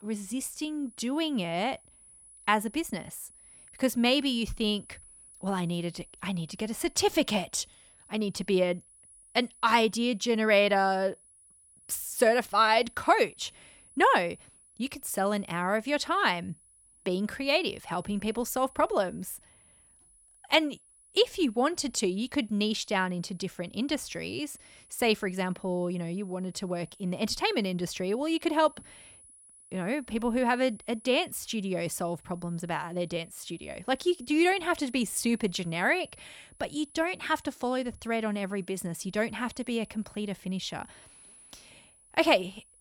resisting doing it as a business. Because maybe you think, well, I, needed to, I need to get a certificate. I need to be a, an idea generator certified coach. No, you could sell an hour of your time being creative, helping people solve problems. And if you wanted to, you could niche down into different industries. Say, for example, you know you wanted to work in the entertainment industry. Well, you could help, you know, people who have a, a dance studio solve problems about their dance studio. Like you, you, don't have to be super generic, but you don't have to follow the thread on every business. You don't have to be a completer finisher. Okay,